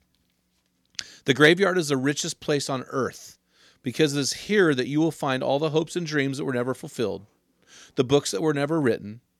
The graveyard is the richest place on earth because it is here that you will find all the hopes and dreams that were never fulfilled, the books that were never written,